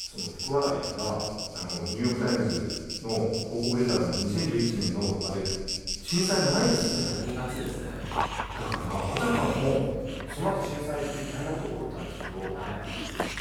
その福笑いが、あのニューヨークタイムズの広告出たのも2011年のあれ震災前ですよね。そうですね。2月ですね。だから、はい、あたかもその後震災って大変なことが起こったんですけど、はい